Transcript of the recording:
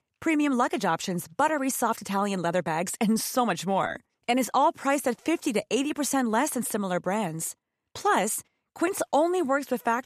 premium luggage options, buttery soft Italian leather bags, and so much more. And is all priced at 50 to 80% less than similar brands. Plus, Quince only works with